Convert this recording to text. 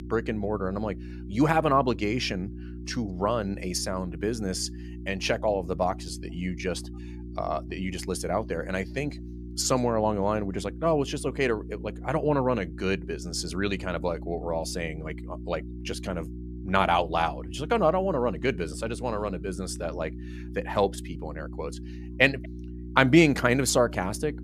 brick and mortar and I'm like, you have an obligation to run a sound business. And check all of the boxes that you just uh, that you just listed out there. And I think somewhere along the line we're just like, no, oh, well, it's just okay to like. I don't want to run a good business. Is really kind of like what we're all saying, like like just kind of not out loud. It's just like, oh no, I don't want to run a good business. I just want to run a business that like that helps people in air quotes. And I'm being kind of sarcastic